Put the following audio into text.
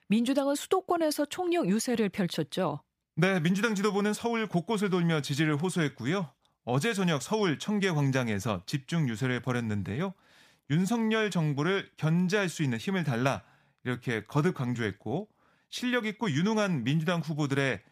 민주당은 수도권에서 총력 유세를 펼쳤죠. 네. 민주당 지도부는 서울 곳곳을 돌며 지지를 호소했고요. 어제 저녁 서울 청계광장에서 집중 유세를 벌였는데요. 윤석열 정부를 견제할 수 있는 힘을 달라. 이렇게 거듭 강조했고 실력 있고 유능한 민주당 후보들의